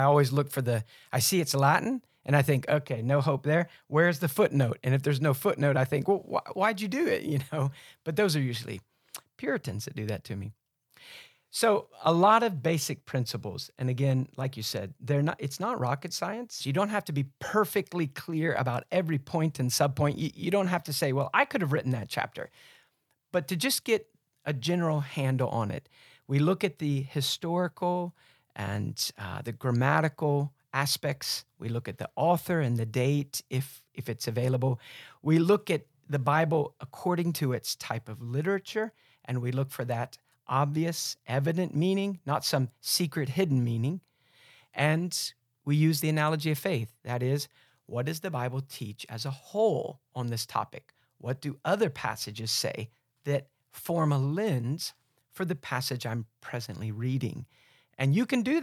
I always look for the i see it's latin and i think okay no hope there where's the footnote and if there's no footnote i think well wh- why'd you do it you know but those are usually puritans that do that to me so a lot of basic principles, and again, like you said, they're not. It's not rocket science. You don't have to be perfectly clear about every point and subpoint. You, you don't have to say, "Well, I could have written that chapter," but to just get a general handle on it, we look at the historical and uh, the grammatical aspects. We look at the author and the date, if if it's available. We look at the Bible according to its type of literature, and we look for that. Obvious, evident meaning, not some secret hidden meaning. And we use the analogy of faith. That is, what does the Bible teach as a whole on this topic? What do other passages say that form a lens for the passage I'm presently reading? And you can do